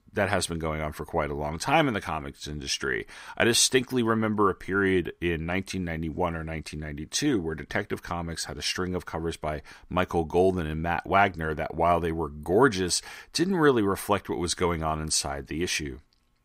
that has been going on for quite a long time in the comics industry. I distinctly remember a period in 1991 or 1992 where Detective Comics had a string of covers by Michael Golden and Matt Wagner that, while they were gorgeous, didn't really reflect what was going on inside the issue.